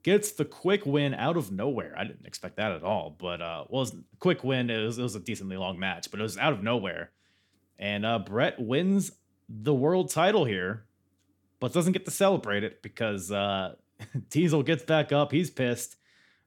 gets the quick win out of nowhere. I didn't expect that at all, but uh well, it was a quick win. It was, it was a decently long match, but it was out of nowhere. And uh, Brett wins the world title here, but doesn't get to celebrate it because uh, Diesel gets back up. He's pissed.